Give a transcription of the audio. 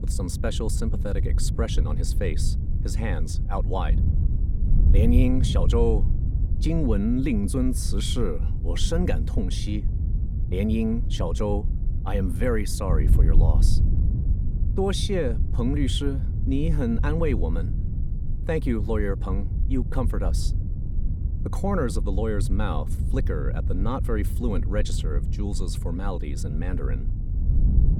some special sympathetic expression on his face, his hands out wide. Lian Ying, Xiao Zhou, I am very sorry for your loss. 多谢, Thank you, Lawyer Peng. You comfort us the corners of the lawyer's mouth flicker at the not very fluent register of Jules's formalities in mandarin